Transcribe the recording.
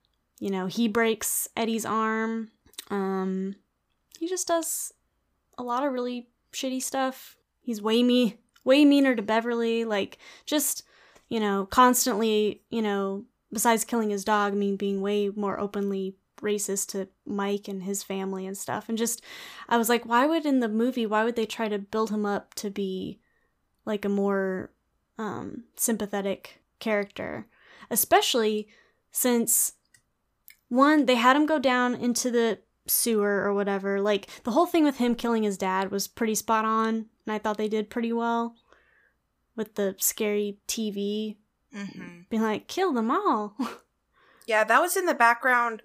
You know, he breaks Eddie's arm. Um he just does a lot of really shitty stuff. He's way me way meaner to Beverly. Like just, you know, constantly, you know, besides killing his dog, I mean being way more openly racist to mike and his family and stuff and just i was like why would in the movie why would they try to build him up to be like a more um sympathetic character especially since one they had him go down into the sewer or whatever like the whole thing with him killing his dad was pretty spot on and i thought they did pretty well with the scary tv mm-hmm. being like kill them all yeah that was in the background